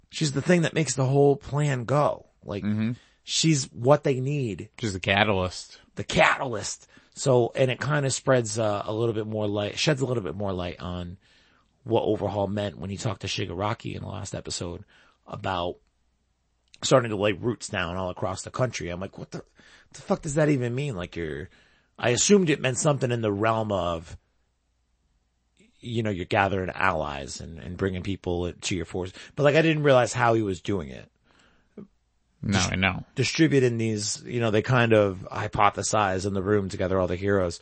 she's the thing that makes the whole plan go. Like mm-hmm. she's what they need. She's the catalyst. The catalyst. So, and it kind of spreads uh, a little bit more light, sheds a little bit more light on what overhaul meant when he talked to Shigaraki in the last episode about starting to lay roots down all across the country i'm like what the what the fuck does that even mean like you're i assumed it meant something in the realm of you know you're gathering allies and, and bringing people to your force but like i didn't realize how he was doing it no Dis- i know distributing these you know they kind of hypothesize in the room together all the heroes